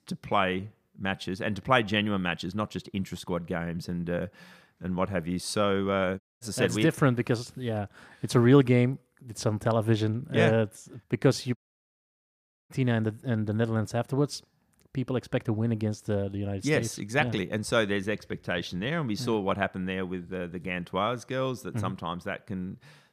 to play matches and to play genuine matches not just intra squad games and. Uh, and what have you. So, uh, as I That's said, it's different because yeah it's a real game, it's on television. Yeah. Uh, it's because you Argentina and the, and the Netherlands afterwards, people expect to win against uh, the United yes, States. Yes, exactly. Yeah. And so there's expectation there. And we yeah. saw what happened there with uh, the gantoise girls that mm-hmm. sometimes that can